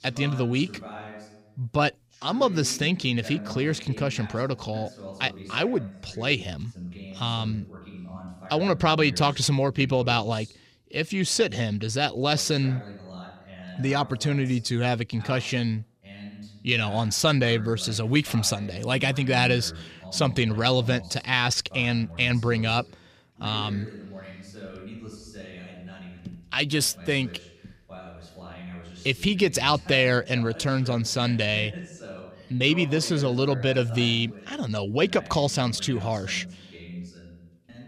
at the end of the week, but I'm of this thinking: if he clears concussion protocol, I I would play him. Um, I want to probably talk to some more people about like if you sit him, does that lessen the opportunity to have a concussion? You know, on Sunday versus a week from Sunday. Like, I think that is something relevant to ask and and bring up. Um, I just think if he gets out there and returns on Sunday, maybe this is a little bit of the I don't know. Wake up call sounds too harsh,